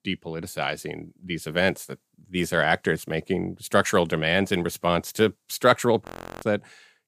depoliticizing these events that these are actors making structural demands in response to structural problems that,